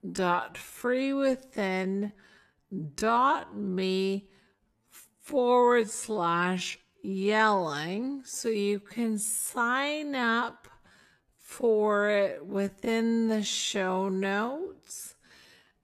forward slash yelling. So you can sign up for it within the show notes,